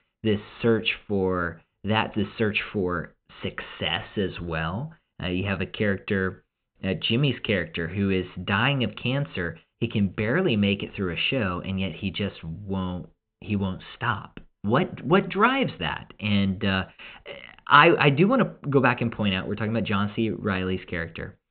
this search for that this search for success as well uh, you have a character uh, jimmy's character who is dying of cancer he can barely make it through a show and yet he just won't he won't stop what what drives that? And uh, I I do want to go back and point out we're talking about John C. Riley's character.